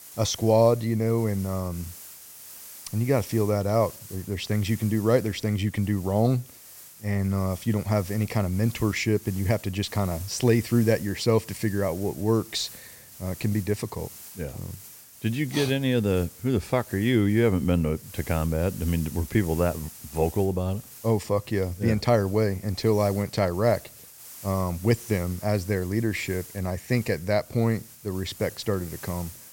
a squad, you know, and um, and you got to feel that out. There, there's things you can do right. There's things you can do wrong and uh, if you don't have any kind of mentorship and you have to just kind of slay through that yourself to figure out what works uh, can be difficult yeah um, did you get any of the who the fuck are you you haven't been to, to combat i mean were people that vocal about it oh fuck yeah, yeah. the entire way until i went to iraq um, with them as their leadership and i think at that point the respect started to come